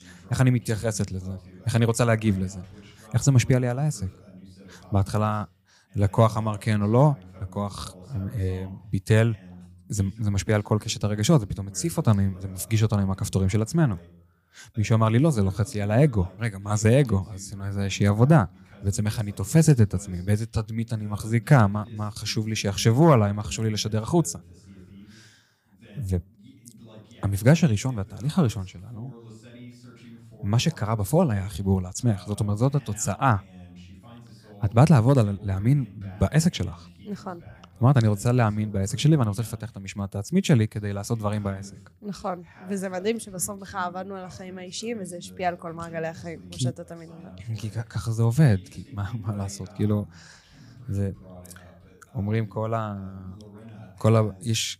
איך אני מתייחסת לזה? איך אני רוצה להגיב לזה? איך זה משפיע לי על העסק? בהתחלה לקוח אמר כן או לא, לקוח אה, ביטל, זה, זה משפיע על כל קשת הרגשות, זה פתאום מציף אותנו, זה מפגיש אותנו עם הכפתורים של עצמנו. מישהו אמר לי לא, זה לוחץ לי על האגו. רגע, מה זה אגו? אז עשינו איזושהי עבודה. בעצם איך אני תופסת את עצמי, באיזה תדמית אני מחזיקה, מה, מה חשוב לי שיחשבו עליי, מה חשוב לי לשדר החוצה. והמפגש הראשון והתהליך הראשון שלנו, מה שקרה בפועל היה החיבור לעצמך, זאת אומרת, זאת התוצאה. את באת לעבוד על להאמין בעסק שלך. נכון. אמרת, אני רוצה להאמין בעסק שלי ואני רוצה לפתח את המשמעת העצמית שלי כדי לעשות דברים בעסק. נכון. וזה מדהים שבסוף בכלל עבדנו על החיים האישיים וזה השפיע על כל מעגלי החיים, כמו שאתה תמיד אומר. כי ככה זה עובד, כי מה לעשות? כאילו, זה... אומרים, כל ה...